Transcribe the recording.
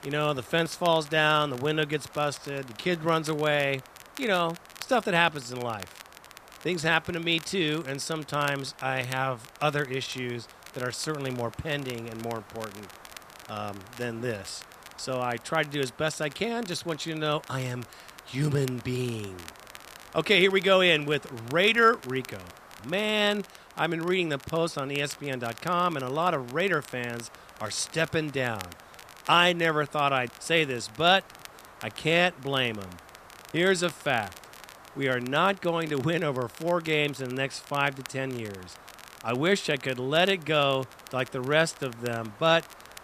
You know, the fence falls down, the window gets busted, the kid runs away. You know, stuff that happens in life things happen to me too and sometimes i have other issues that are certainly more pending and more important um, than this so i try to do as best i can just want you to know i am human being okay here we go in with raider rico man i've been reading the post on espn.com and a lot of raider fans are stepping down i never thought i'd say this but i can't blame them here's a fact we are not going to win over four games in the next five to ten years. I wish I could let it go like the rest of them, but